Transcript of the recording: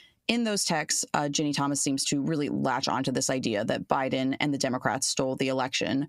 In those texts, uh, Ginny Thomas seems to really latch onto this idea that Biden and the Democrats stole the election,